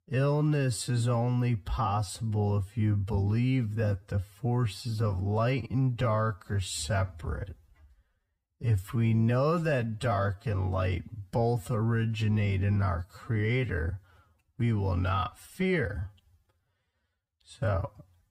Illness is only possible if you believe that the forces of light and dark are separate. If we know that dark and light both originate in our Creator, we will not fear. So,